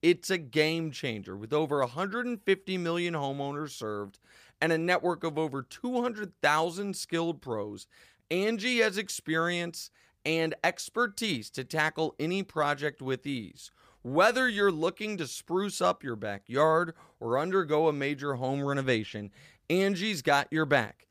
It's a game changer with over 150 million homeowners served and a network of over 200,000 skilled pros. Angie has experience and expertise to tackle any project with ease. Whether you're looking to spruce up your backyard or undergo a major home renovation, Angie's got your back.